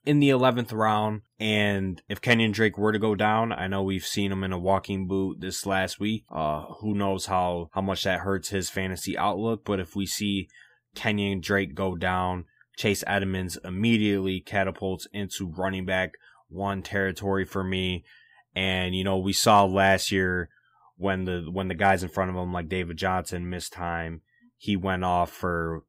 in the 11th round. And if Kenyon Drake were to go down, I know we've seen him in a walking boot this last week. Uh, who knows how, how much that hurts his fantasy outlook. But if we see Kenyon Drake go down, Chase Edmonds immediately catapults into running back one territory for me. And, you know, we saw last year when the, when the guys in front of him, like David Johnson, missed time. He went off for